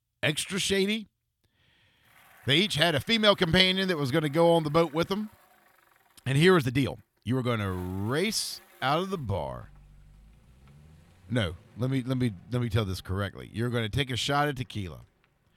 extra shady. They each had a female companion that was going to go on the boat with them. And here is the deal. You are going to race out of the bar. No, let me let me let me tell this correctly. You're going to take a shot of tequila.